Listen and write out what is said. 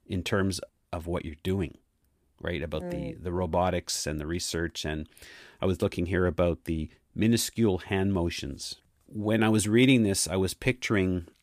in terms of what you're doing right about mm. the the robotics and the research and i was looking here about the minuscule hand motions when i was reading this i was picturing